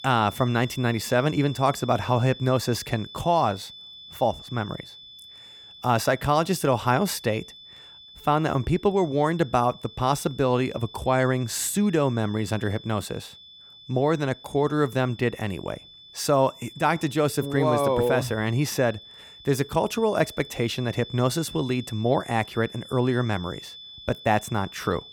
Uh, from 1997, even talks about how hypnosis can cause false memories. A psychologist at Ohio State found that when people were warned about the possibility of acquiring pseudo memories under hypnosis, more than a quarter of them did anyway. So, Dr. Joseph Green Whoa. was the professor, and he said, There's a cultural expectation that hypnosis will lead to more accurate and earlier memories, but that's not true.